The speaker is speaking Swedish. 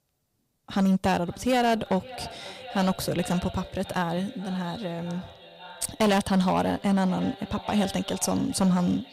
han inte är adopterad och han också liksom på pappret är den här eh, eller att han har en annan pappa helt enkelt som, som han